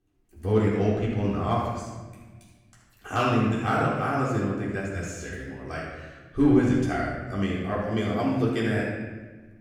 voting old people in the office. I don't even. I don't. I honestly don't think that's necessary anymore. Like, who isn't tired? I mean, I mean, I'm looking at